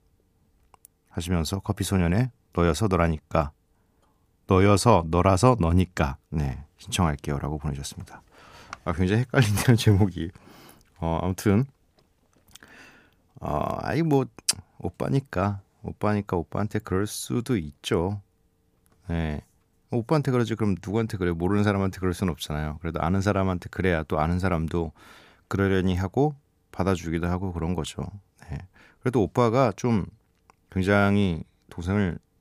하시면서 커피 소년의 너여서 너라니까 너여서 너라서 너니까 네 신청할게요라고 보내셨습니다. 아, 굉장히 헷갈리는 제목이. 어 아무튼 어, 아이뭐 오빠니까 오빠니까 오빠한테 그럴 수도 있죠. 네 오빠한테 그러지 그럼 누구한테 그래 모르는 사람한테 그럴 수는 없잖아요. 그래도 아는 사람한테 그래야 또 아는 사람도 그러려니 하고 받아주기도 하고 그런 거죠. 네 그래도 오빠가 좀 굉장히 동생을